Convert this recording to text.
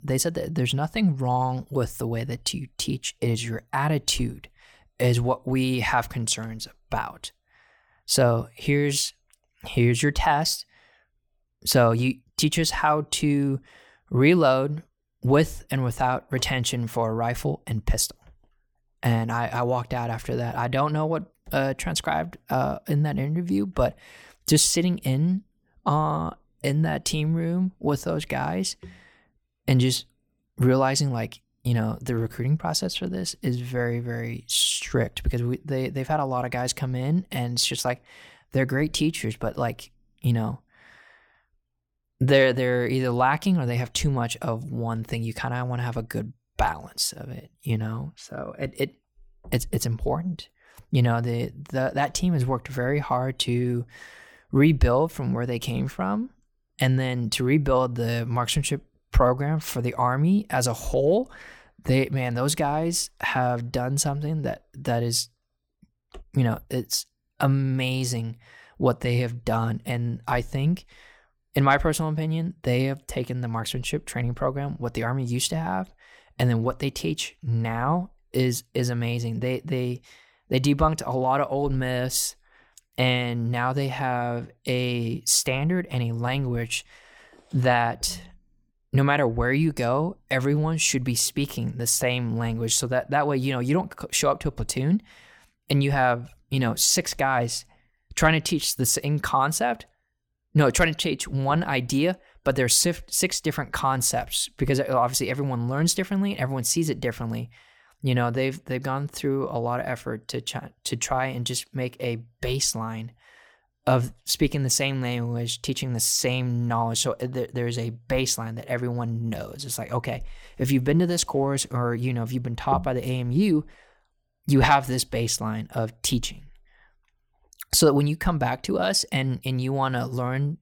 They said that there's nothing wrong with the way that you teach. It is your attitude, is what we have concerns about. So here's here's your test. So you teach us how to reload with and without retention for a rifle and pistol. And I, I walked out after that. I don't know what uh, transcribed uh, in that interview, but just sitting in. Uh, in that team room with those guys, and just realizing like you know the recruiting process for this is very, very strict because we they, they've had a lot of guys come in, and it's just like they're great teachers, but like you know they're they're either lacking or they have too much of one thing. You kind of want to have a good balance of it, you know so it, it it's it's important, you know the, the that team has worked very hard to rebuild from where they came from and then to rebuild the marksmanship program for the army as a whole they man those guys have done something that that is you know it's amazing what they have done and i think in my personal opinion they have taken the marksmanship training program what the army used to have and then what they teach now is is amazing they they they debunked a lot of old myths and now they have a standard and a language that, no matter where you go, everyone should be speaking the same language. So that, that way, you know, you don't show up to a platoon and you have, you know, six guys trying to teach the same concept. No, trying to teach one idea, but there's six, six different concepts because obviously everyone learns differently and everyone sees it differently. You know they've they've gone through a lot of effort to try ch- to try and just make a baseline of speaking the same language, teaching the same knowledge. So th- there's a baseline that everyone knows. It's like okay, if you've been to this course, or you know, if you've been taught by the AMU, you have this baseline of teaching. So that when you come back to us and and you want to learn,